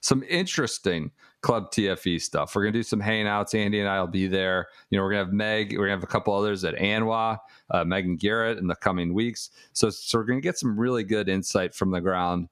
some interesting club TFE stuff. We're going to do some hangouts. Andy and I'll be there. You know, we're going to have Meg, we're going to have a couple others at Anwa uh, Megan Garrett in the coming weeks. So, so we're going to get some really good insight from the ground,